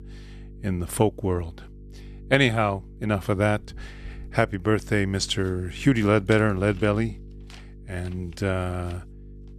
in the folk world. Anyhow, enough of that. Happy birthday, Mr. Hudie Ledbetter and Leadbelly. And